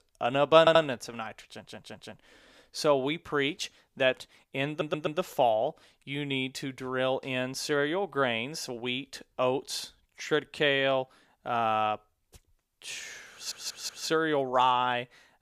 an abundance of nitrogen. So, we preach that in the fall you need to drill in cereal grains, wheat, oats, triticale, uh, cereal rye.